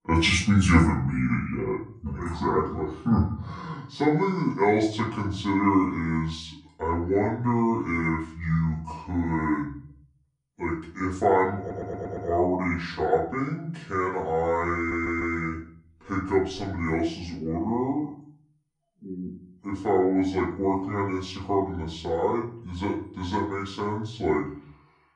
That just means you haven't made it yet. Exactly. something else to consider is I wonder if you could, like, if I'm already shopping, can I pick up somebody else's order if I was, like, working on Instacart on the side? Is that, does that make sense? Like,